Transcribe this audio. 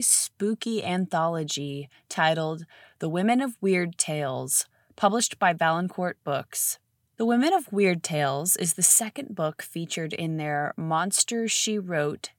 spooky anthology titled The Women of Weird Tales, published by Valancourt Books. The Women of Weird Tales is the second book featured in their Monster She Wrote